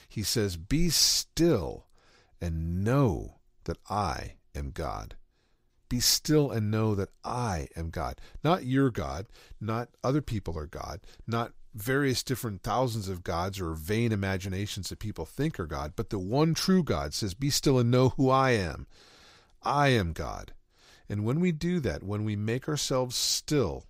He says, Be still and know that I am God. Be still and know that I am God. Not your God, not other people are God, not various different thousands of gods or vain imaginations that people think are God, but the one true God says, Be still and know who I am. I am God. And when we do that, when we make ourselves still